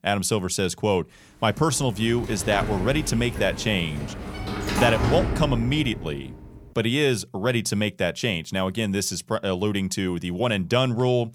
Adam Silver says, quote, My personal view is that we're ready to make that change, that it won't come immediately. But he is ready to make that change. Now, again, this is alluding to the one and done rule